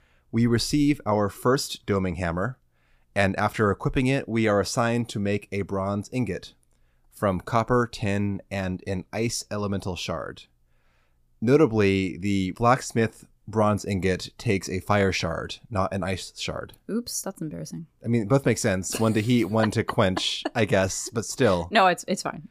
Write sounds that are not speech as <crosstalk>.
We receive our first doming hammer, and after equipping it, we are assigned to make a bronze ingot from copper, tin, and an ice elemental shard. Notably, the blacksmith bronze ingot takes a fire shard, not an ice shard. Oops, that's embarrassing. I mean, both make sense—one to heat, one to <laughs> quench, I guess. But still. No, it's it's fine.